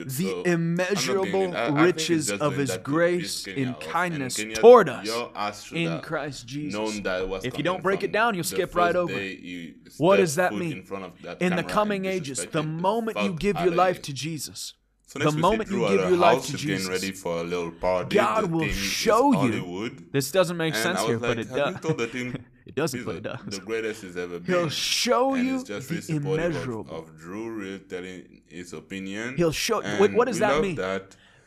the immeasurable riches of his grace and kindness toward us in Christ Jesus if you don't break it down you'll skip right over what does that mean in the coming ages the moment you give your life to Jesus the moment you give your life to Jesus, God will show you. This doesn't make sense here, but it does. it doesn't, but it does. He'll show you the immeasurable. He'll show. What, what does that